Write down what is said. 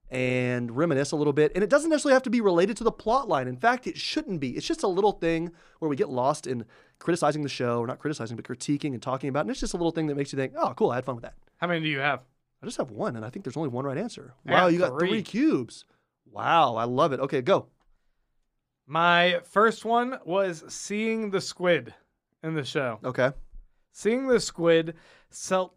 and reminisce a little bit. And it doesn't necessarily have to be related to the plot line. In fact, it shouldn't be. It's just a little thing where we get lost in criticizing the show, or not criticizing, but critiquing and talking about. It. And it's just a little thing that makes you think, oh, cool, I had fun with that. How many do you have? I just have one, and I think there's only one right answer. Wow, you got three. three cubes. Wow, I love it. Okay, go. My first one was seeing the squid in the show. Okay. Seeing the squid